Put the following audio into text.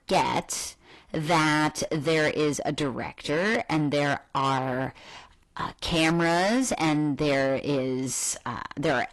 that there is a director and there are uh, cameras and there is, uh, there are